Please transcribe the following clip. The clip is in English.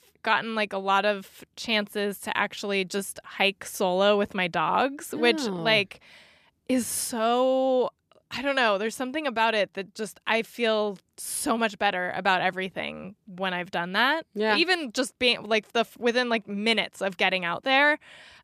gotten like a lot of chances to actually just hike solo with my dogs, oh. which like is so. I don't know. There's something about it that just I feel so much better about everything when I've done that. Yeah. Even just being like the within like minutes of getting out there,